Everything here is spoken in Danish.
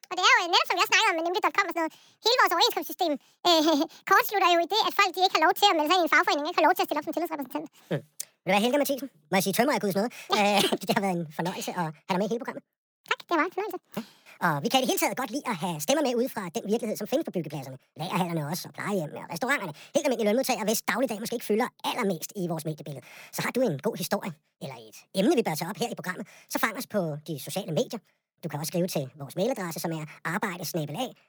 og det er jo netop, som vi også snakkede om med nemlig .com og sådan noget. Hele vores overenskomstsystem øh, kortslutter jo i det, at folk de ikke har lov til at melde sig ind i en fagforening, ikke har lov til at stille op som tillidsrepræsentant. Mm. Vil du være Helga Mathisen? Må jeg sige, tømrer jeg guds noget? Ja. Øh, det har været en fornøjelse at have dig med i hele programmet. Tak, det har været en fornøjelse. Ja. Og vi kan i det hele taget godt lide at have stemmer med ud fra den virkelighed, som findes på byggepladserne. Lagerhallerne også, og plejehjemmene og restauranterne. Helt almindelige lønmodtagere, hvis dagligdag måske ikke fylder allermest i vores mediebillede. Så har du en god historie, eller et emne, vi bør tage op her i programmet, så fang os på de sociale medier. Du kan også skrive til vores mailadresse, som er